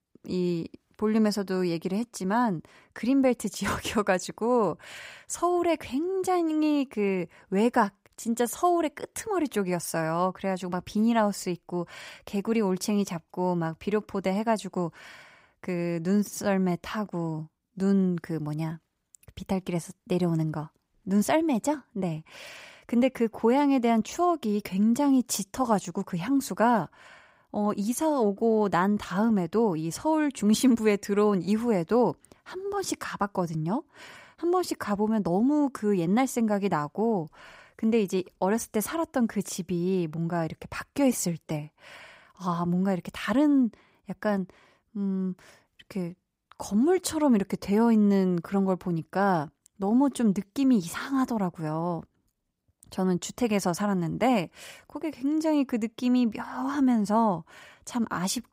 이 볼륨에서도 얘기를 했지만 그린벨트 지역이어가지고 서울에 굉장히 그 외곽, 진짜 서울의 끄트머리 쪽이었어요. 그래가지고 막 비닐하우스 있고 개구리 올챙이 잡고 막 비료 포대 해가지고 그 눈썰매 타고 눈그 뭐냐 비탈길에서 내려오는 거 눈썰매죠? 네. 근데 그 고향에 대한 추억이 굉장히 짙어가지고 그 향수가 어 이사 오고 난 다음에도 이 서울 중심부에 들어온 이후에도 한 번씩 가봤거든요. 한 번씩 가보면 너무 그 옛날 생각이 나고. 근데 이제 어렸을 때 살았던 그 집이 뭔가 이렇게 바뀌어 있을 때, 아, 뭔가 이렇게 다른, 약간, 음, 이렇게 건물처럼 이렇게 되어 있는 그런 걸 보니까 너무 좀 느낌이 이상하더라고요. 저는 주택에서 살았는데, 그게 굉장히 그 느낌이 묘하면서 참